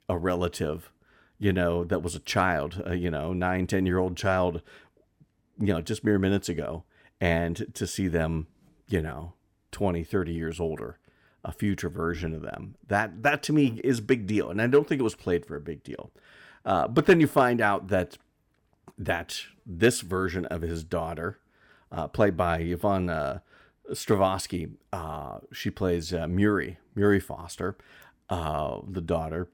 a relative, you know, that was a child, a, you know, nine, ten year old child, you know, just mere minutes ago, and to see them, you know, 20, 30 years older, a future version of them that that to me is big deal, and I don't think it was played for a big deal, uh, but then you find out that that this version of his daughter, uh, played by Yvonne. Uh, Stravosky, uh, she plays Murray, uh, Murray Foster, uh, the daughter.